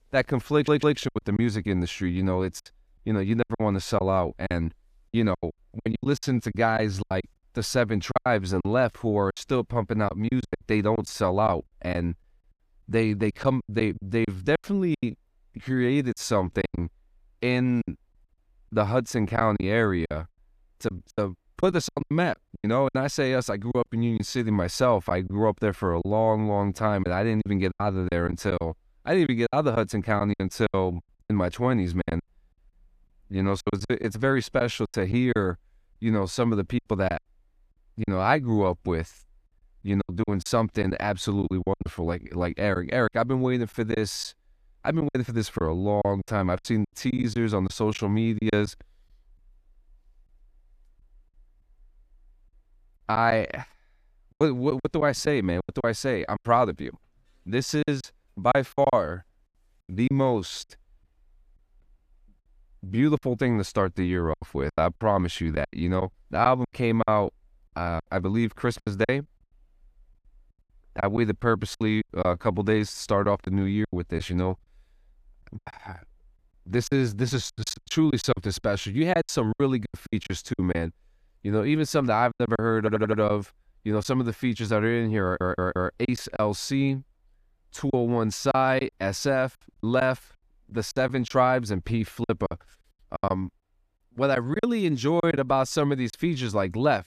that confliction with the music industry. You know, it's you know you never want to sell out, and you know when you listen to guys like the seven tribes and left who are still pumping out music they don't sell out and they they come they they've definitely created something in the hudson county area to to put us on the map you know and i say us yes, i grew up in union city myself i grew up there for a long long time and i didn't even get out of there until i didn't even get out of hudson county until in my 20s man you know so it's it's very special to hear you know some of the people that you know I grew up with you know doing something absolutely wonderful like like Eric Eric I've been waiting for this I've been waiting for this for a long time I've seen the teasers on the social medias I what what, what do I say man what do I say I'm proud of you This is by far the most beautiful thing to start the year off with I promise you that you know the album came out uh, I believe Christmas Day. I waited purposely uh, a couple of days to start off the new year with this. You know, this is this is truly something special. You had some really good features too, man. You know, even some that I've never heard of. You know, some of the features that are in here are Ace L C, two o one S SF, Left, the Seven Tribes, and P Flipper. Um, what I really enjoyed about some of these features, like